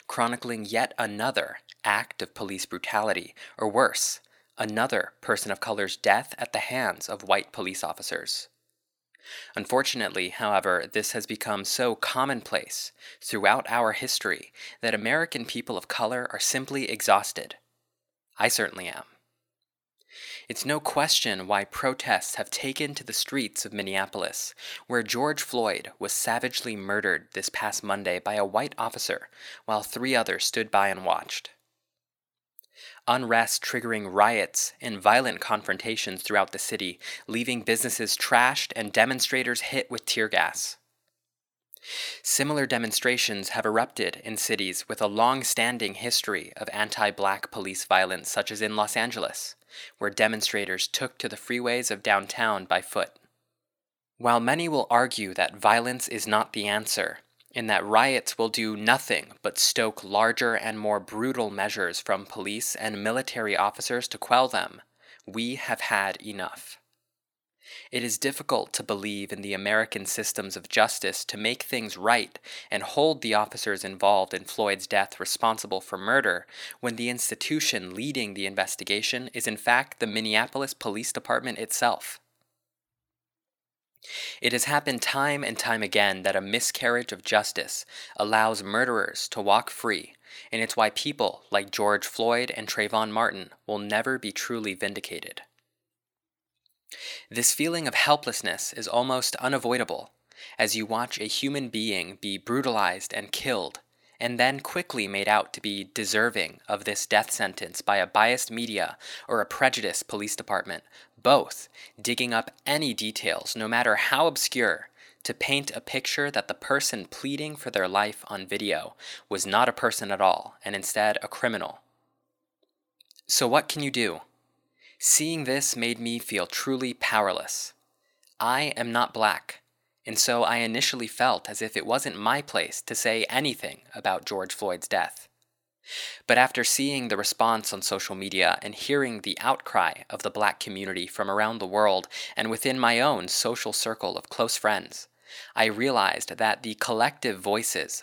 chronicling yet another act of police brutality, or worse, Another person of color's death at the hands of white police officers. Unfortunately, however, this has become so commonplace throughout our history that American people of color are simply exhausted. I certainly am. It's no question why protests have taken to the streets of Minneapolis, where George Floyd was savagely murdered this past Monday by a white officer while three others stood by and watched. Unrest triggering riots and violent confrontations throughout the city, leaving businesses trashed and demonstrators hit with tear gas. Similar demonstrations have erupted in cities with a long standing history of anti black police violence, such as in Los Angeles, where demonstrators took to the freeways of downtown by foot. While many will argue that violence is not the answer, in that riots will do nothing but stoke larger and more brutal measures from police and military officers to quell them, we have had enough. It is difficult to believe in the American systems of justice to make things right and hold the officers involved in Floyd's death responsible for murder when the institution leading the investigation is, in fact, the Minneapolis Police Department itself. It has happened time and time again that a miscarriage of justice allows murderers to walk free, and it's why people like George Floyd and Trayvon Martin will never be truly vindicated. This feeling of helplessness is almost unavoidable as you watch a human being be brutalized and killed. And then quickly made out to be deserving of this death sentence by a biased media or a prejudiced police department, both digging up any details, no matter how obscure, to paint a picture that the person pleading for their life on video was not a person at all and instead a criminal. So, what can you do? Seeing this made me feel truly powerless. I am not black. And so I initially felt as if it wasn't my place to say anything about George Floyd's death. But after seeing the response on social media and hearing the outcry of the black community from around the world and within my own social circle of close friends, I realized that the collective voices